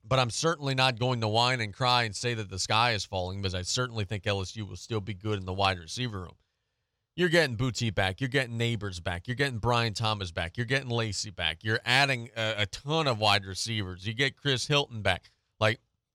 but I'm certainly not going to whine and cry and say that the sky is falling because I certainly think LSU will still be good in the wide receiver room. You're getting Boutique back. You're getting neighbors back. You're getting Brian Thomas back. You're getting Lacy back. You're adding a, a ton of wide receivers. You get Chris Hilton back.